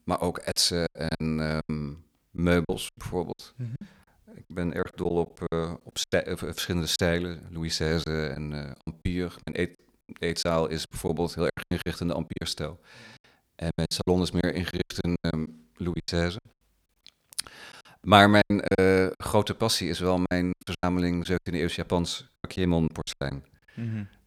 maar ook etsen en um, meubels bijvoorbeeld. Mm-hmm. Ik ben erg dol op, uh, op stel- uh, verschillende stijlen, Louis XVI en Ampier. Uh, mijn eet- eetzaal is bijvoorbeeld heel erg ingericht in de Ampier-stijl, mm-hmm. en mijn salon is meer ingericht in um, Louis XVI. Maar mijn uh, grote passie is wel mijn verzameling 17e-eeuwse Japans kakiemon porselein, mm-hmm.